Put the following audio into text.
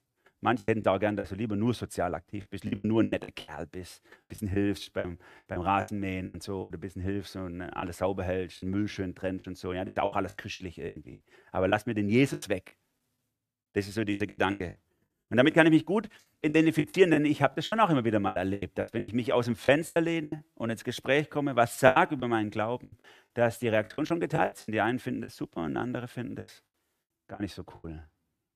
Manche hätten auch gern, dass du lieber nur sozial aktiv bist, lieber nur ein netter Kerl bist, bisschen hilfst beim, beim Rasenmähen und so, oder bisschen hilfst und alles sauber hältst, den Müll schön trennst und so. Ja, das ist auch alles christlich irgendwie. Aber lass mir den Jesus weg. Das ist so dieser Gedanke. Und damit kann ich mich gut identifizieren, denn ich habe das schon auch immer wieder mal erlebt, dass wenn ich mich aus dem Fenster lehne und ins Gespräch komme, was sage über meinen Glauben, dass die Reaktionen schon geteilt sind. Die einen finden das super und andere finden das gar nicht so cool.